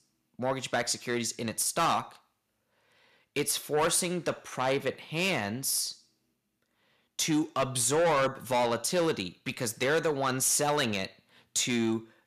mortgage backed securities in its stock. It's forcing the private hands to absorb volatility because they're the ones selling it to